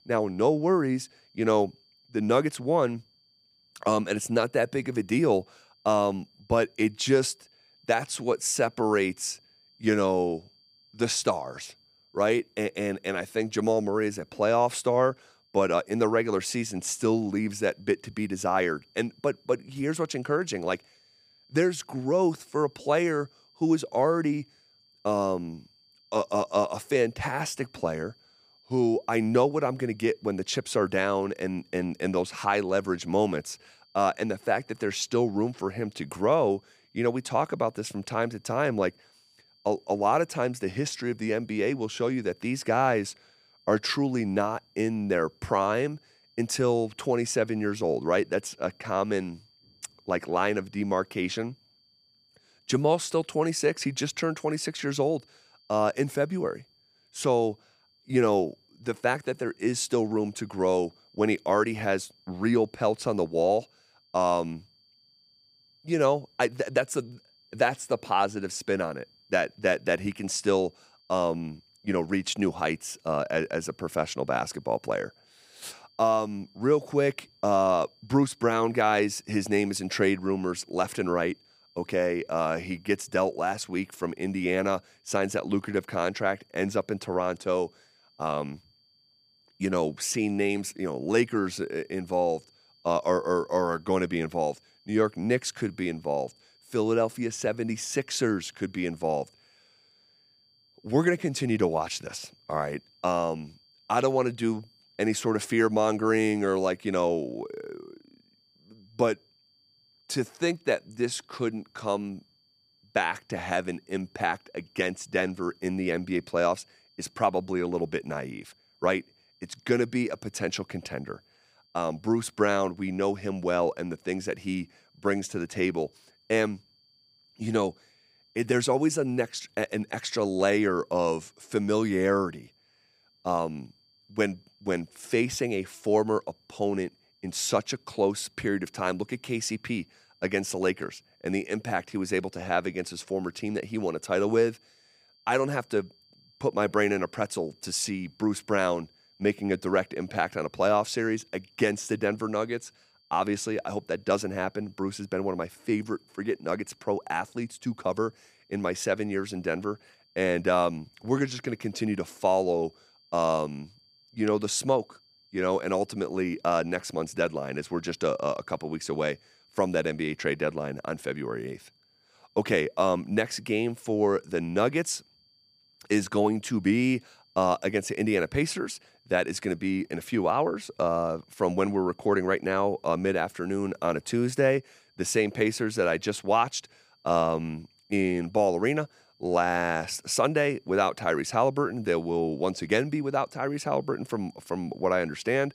now no worries you know the nuggets won um, and it's not that big of a deal um, but it just that's what separates you know the stars, right? And, and and I think Jamal Murray is a playoff star, but uh, in the regular season, still leaves that bit to be desired. And but but here's what's encouraging: like there's growth for a player who is already um, a, a, a fantastic player. Who I know what I'm going to get when the chips are down and and and those high leverage moments. Uh, and the fact that there's still room for him to grow. You know, we talk about this from time to time, like. A, a lot of times, the history of the NBA will show you that these guys are truly not in their prime until 27 years old, right? That's a common like line of demarcation. Jamal's still 26; he just turned 26 years old uh, in February. So, you know, the fact that there is still room to grow when he already has real pelts on the wall, um, you know, I, th- that's a that's the positive spin on it. That that that he can still um, you know reach new heights uh, as, as a professional basketball player. Um, real quick, uh, Bruce Brown, guys, his name is in trade rumors left and right. Okay, uh, he gets dealt last week from Indiana, signs that lucrative contract, ends up in Toronto. Um, you know, seen names, you know, Lakers involved or uh, are, are, are going to be involved. New York Knicks could be involved. Philadelphia 76ers could be involved. We're going to continue to watch this. All right. Um, I don't want to do any sort of fear mongering or like, you know, but to think that this couldn't come back to have an impact against Denver in the NBA playoffs is probably a little bit naive, right? It's going to be a potential contender. Um, Bruce Brown, we know him well and the things that he brings to the table. And, you know, it, there's always a next, an extra layer of familiarity um, when, when facing a former opponent in such a close period of time. Look at KCP against the Lakers and the impact he was able to have against his former team that he won a title with. I don't have to put my brain in a pretzel to see Bruce Brown making a direct impact on a playoff series against the Denver Nuggets. Obviously, I hope that doesn't happen. Bruce has been one of my favorite forget Nuggets pro athletes to cover in my seven years in Denver, and um, we're just going to continue to follow, um, you know, the smoke, you know, and ultimately uh, next month's deadline is. We're just a, a couple weeks away from that NBA trade deadline on February eighth. Okay, um, next game for the Nuggets is going to be uh, against the Indiana Pacers. That is going to be in a few hours uh, from when we're recording right now, uh, mid afternoon on a Tuesday. The same Pacers that I just watched um, in Ball Arena last Sunday without Tyrese Halliburton. They will once again be without Tyrese Halliburton from, from what I understand.